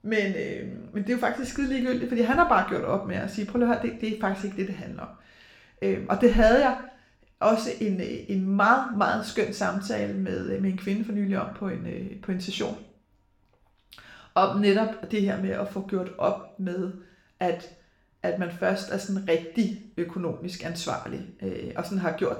Men, øh, men det er jo faktisk skide ligegyldigt, fordi han har bare gjort op med at sige, prøv at det, det er faktisk ikke det, det handler om. Øh, og det havde jeg også en, en meget, meget skøn samtale med, med en kvinde for nylig om på en, på en session om netop det her med at få gjort op med at, at man først er sådan rigtig økonomisk ansvarlig øh, og sådan har gjort